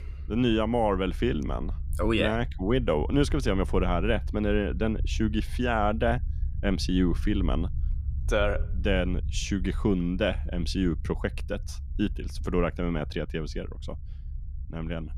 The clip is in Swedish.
Den nya Marvel-filmen. Oh, yeah. Black Widow Nu ska vi se om jag får det här rätt. Men är det den 24 MCU-filmen? Där. Den 27 MCU-projektet hittills. För då räknar vi med tre tv-serier också. Nämligen